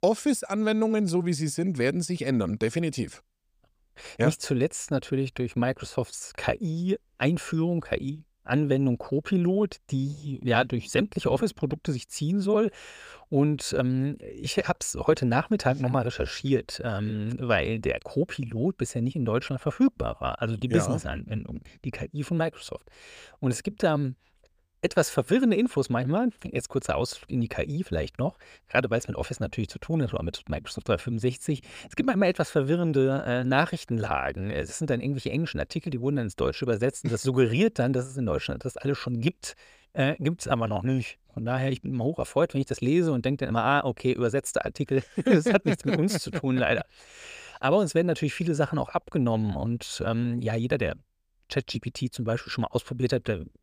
Office-Anwendungen so wie sie sind werden sich ändern definitiv nicht ja. zuletzt natürlich durch Microsofts KI-Einführung KI-Anwendung Copilot die ja durch sämtliche Office-Produkte sich ziehen soll und ähm, ich habe es heute Nachmittag nochmal recherchiert ähm, weil der Copilot bisher nicht in Deutschland verfügbar war also die Business-Anwendung ja. die KI von Microsoft und es gibt da ähm, etwas verwirrende Infos manchmal, jetzt kurz Ausflug in die KI vielleicht noch, gerade weil es mit Office natürlich zu tun hat oder also mit Microsoft 365. Es gibt manchmal etwas verwirrende äh, Nachrichtenlagen. Es sind dann irgendwelche englischen Artikel, die wurden dann ins Deutsche übersetzt und das suggeriert dann, dass es in Deutschland das alles schon gibt. Äh, gibt es aber noch nicht. Von daher, ich bin immer hoch erfreut, wenn ich das lese und denke dann immer, ah, okay, übersetzte Artikel, das hat nichts mit uns zu tun, leider. Aber uns werden natürlich viele Sachen auch abgenommen und ähm, ja, jeder, der ChatGPT zum Beispiel schon mal ausprobiert hat,